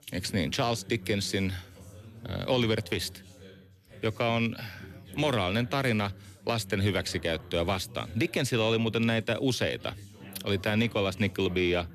Eikö niin? Charles Dickensin äh, Oliver Twist, joka on moraalinen tarina lasten hyväksikäyttöä vastaan. Dickensillä oli muuten näitä useita. Oli tämä Nicholas Nickleby ja,